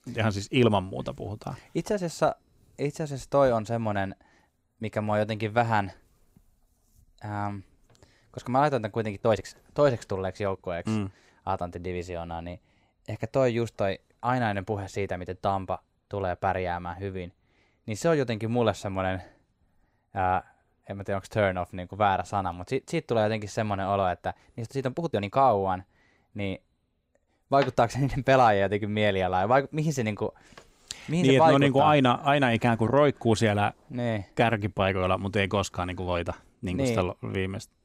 ihan siis ilman muuta puhutaan. Itse asiassa... Itse asiassa toi on semmonen, mikä mua jotenkin vähän, ähm, koska mä laitan tän kuitenkin toiseksi, toiseksi tulleeksi joukkueeksi mm. Atantin divisioona, niin ehkä toi just toi ainainen puhe siitä, miten Tampa tulee pärjäämään hyvin, niin se on jotenkin mulle semmonen, äh, en mä tiedä onko turn off niin kuin väärä sana, mutta si- siitä tulee jotenkin semmonen olo, että niistä on puhuttu jo niin kauan, niin vaikuttaako se niiden pelaajien jotenkin mielialaan, ja Vaik- mihin se niin kuin Mihin niin, että ne on niin kuin aina, aina, ikään kuin roikkuu siellä niin. kärkipaikoilla, mutta ei koskaan niin kuin voita. Niin kuin niin.